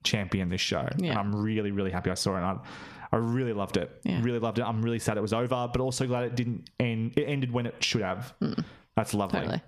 champion this show. Yeah. And I'm really really happy I saw it. I, I really loved it. Yeah. Really loved it. I'm really sad it was over, but also glad it didn't end it ended when it should have. Mm. That's lovely. Totally.